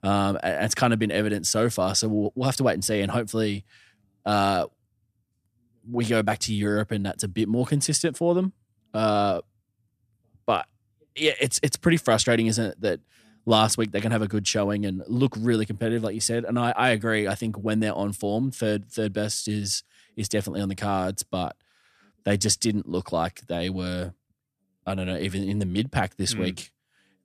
Um, and it's kind of been evident so far, so we'll, we'll have to wait and see. And hopefully, uh, we go back to Europe and that's a bit more consistent for them. Uh, but yeah, it's it's pretty frustrating, isn't it? That last week they can have a good showing and look really competitive, like you said. And I, I agree. I think when they're on form, third third best is is definitely on the cards. But they just didn't look like they were. I don't know, even in the mid pack this hmm. week.